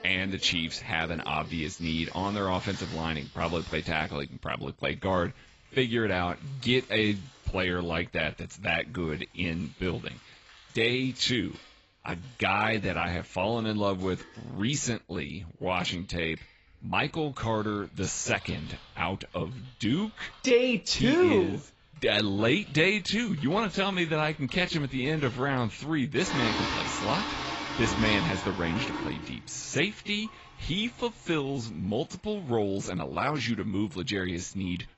and the chiefs have an obvious need on their offensive line he can probably play tackle he can probably play guard figure it out get a player like that that's that good in building day two a guy that i have fallen in love with recently watching tape michael carter ii out of duke day two he is late day two you want to tell me that i can catch him at the end of round three this man can play slot this man has the range to play deep safety he fulfills multiple roles and allows you to move Legereus need